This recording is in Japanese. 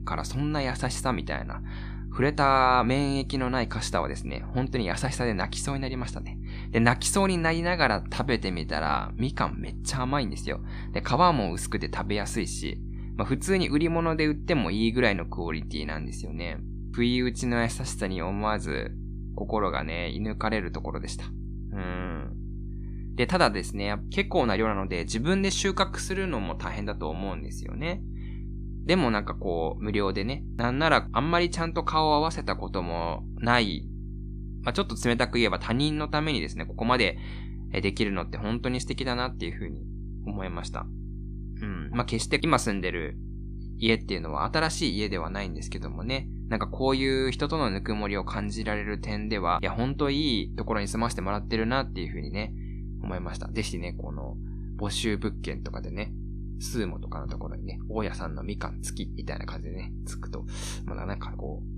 からそんな優しさみたいな、触れた免疫のない菓子田はですね、本当に優しさで泣きそうになりましたね。で、泣きそうになりながら食べてみたら、みかんめっちゃ甘いんですよ。で、皮も薄くて食べやすいし、まあ、普通に売り物で売ってもいいぐらいのクオリティなんですよね。不意打ちの優しさに思わず、心がね、射抜かれるところでした。うん。で、ただですね、結構な量なので、自分で収穫するのも大変だと思うんですよね。でもなんかこう、無料でね、なんならあんまりちゃんと顔を合わせたこともない。まあちょっと冷たく言えば他人のためにですね、ここまでできるのって本当に素敵だなっていうふうに思いました。うん。まあ決して今住んでる家っていうのは新しい家ではないんですけどもね。なんかこういう人とのぬくもりを感じられる点では、いやほんといいところに住ましてもらってるなっていうふうにね、思いました。でしね、この募集物件とかでね、スーモとかのところにね、大屋さんのみかんつきみたいな感じでね、つくと、まだなんかこう